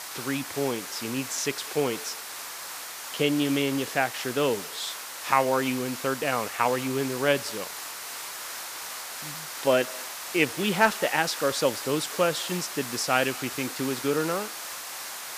3 points you need 6 points can you manufacture those how are you in third down how are you in the red zone but if we have to ask ourselves those questions to decide if we think Tua is good or not